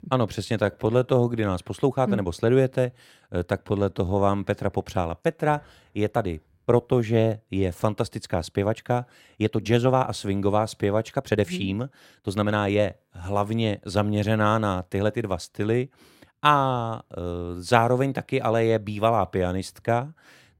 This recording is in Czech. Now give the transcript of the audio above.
Ano, přesně tak. Podle toho, kdy nás posloucháte hmm. nebo sledujete, tak podle toho vám Petra popřála. Petra je tady, protože je fantastická zpěvačka. Je to jazzová a swingová zpěvačka především. To znamená, je hlavně zaměřená na tyhle ty dva styly. A zároveň taky, ale je bývalá pianistka.